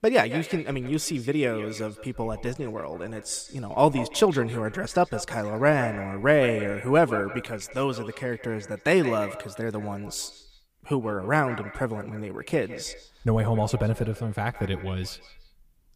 But yeah, you can, I mean, you see videos of people at Disney World, and it's, you know, all these children who are dressed up as Kylo Ren or Ray or whoever because those are the characters that they love because they're the ones who were around and prevalent when they were kids. No Way Home also benefited from the fact that it was